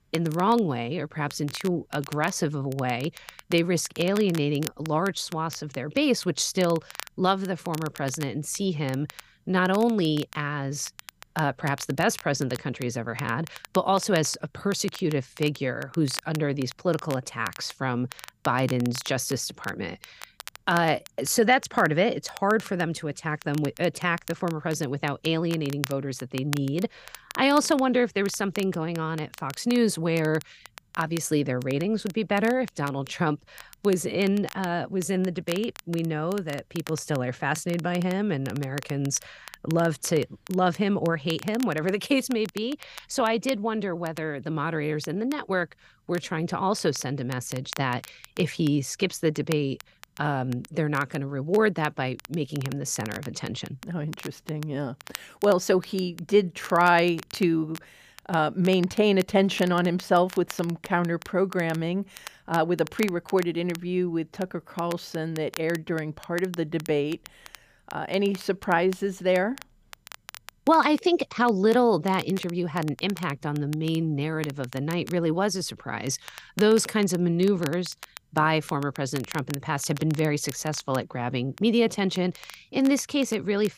In the wrong way, or perhaps in too aggressive of a way, they risk alienating large swaths of their base, which still love the former president and see him not only as uh, perhaps the best president the country has ever had, but also as a persecutive figure who's under these political attacks from Biden's Justice Department. Uh, so that's part of it. It's hard for them to attack them, attack the former president, without alienating voters that they need. I also wonder if there was something going on at Fox News where, obviously, their ratings would be better if Donald Trump was in, uh, was in the debate. We know that people still are fascinated by him, and Americans love to love him or hate him, whatever the case may be. So I did wonder whether the moderators in the network were trying to also send a message that if he skips the debate. Um, they're not going to reward that by making him the center of attention. Oh, interesting. Yeah. Well, so he did try to uh, maintain attention on himself with some counter programming uh, with a pre recorded interview with Tucker Carlson that aired during part of the debate. Uh, any surprises there? Well, I think how little that interview had an impact on the main narrative of the night really was a surprise. Those kinds of maneuvers. By former President Trump in the past have been very successful at grabbing media attention. In this case, it really